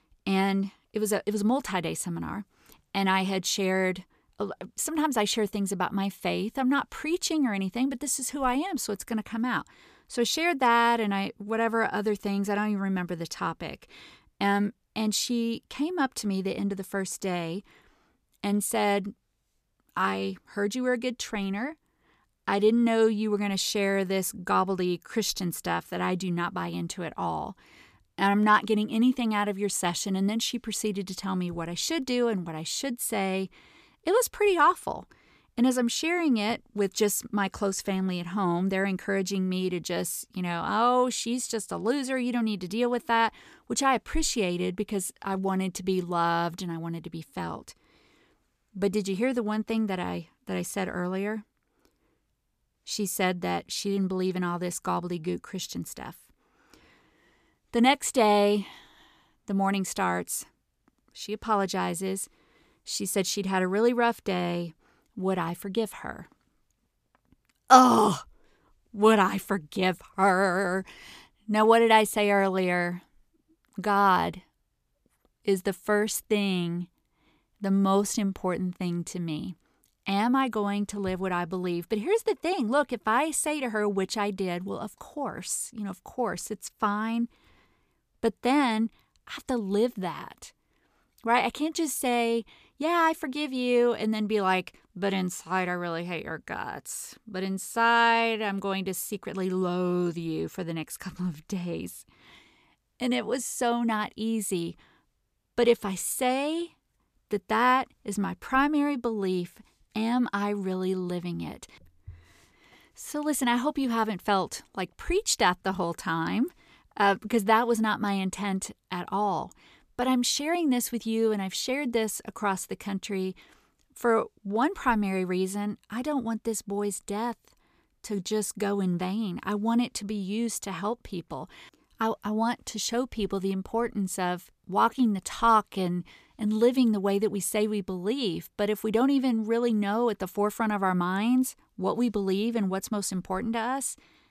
and it was a it was a multi day seminar. And I had shared. Sometimes I share things about my faith. I'm not preaching or anything, but this is who I am, so it's going to come out. So I shared that, and I whatever other things I don't even remember the topic. Um, and she came up to me the end of the first day, and said. I heard you were a good trainer. I didn't know you were going to share this gobbledy Christian stuff that I do not buy into at all. And I'm not getting anything out of your session and then she proceeded to tell me what I should do and what I should say. It was pretty awful. And as I'm sharing it with just my close family at home, they're encouraging me to just, you know, oh, she's just a loser. You don't need to deal with that, which I appreciated because I wanted to be loved and I wanted to be felt. But did you hear the one thing that I, that I said earlier? She said that she didn't believe in all this gobbledygook Christian stuff. The next day, the morning starts. She apologizes. She said she'd had a really rough day. Would I forgive her? Oh, would I forgive her? Now, what did I say earlier? God is the first thing the most important thing to me am i going to live what i believe but here's the thing look if i say to her which i did well of course you know of course it's fine but then i have to live that right i can't just say yeah i forgive you and then be like but inside i really hate your guts but inside i'm going to secretly loathe you for the next couple of days and it was so not easy but if i say that, that is my primary belief. Am I really living it? So, listen, I hope you haven't felt like preached at the whole time uh, because that was not my intent at all. But I'm sharing this with you and I've shared this across the country for one primary reason. I don't want this boy's death to just go in vain. I want it to be used to help people. I, I want to show people the importance of walking the talk and and living the way that we say we believe, but if we don't even really know at the forefront of our minds what we believe and what's most important to us,